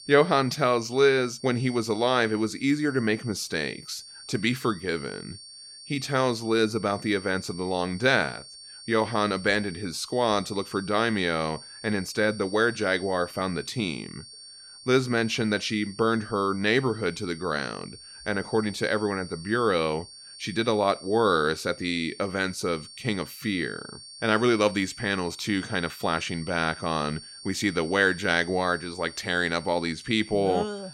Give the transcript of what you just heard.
Johan tells Liz when he was alive it was easier to make mistakes, to be forgiven. He tells Liz about the events of the long death. Johan abandoned his squad to look for Daimyo, and instead, the Were Jaguar found the team. Liz mentioned that she burned her neighborhood to the ground, and according to everyone at the Bureau, she did a lot worse at the events of King of Fear. And I really love these panels, too, kind of flashing back on we see the Were Jaguar just like tearing up all these people,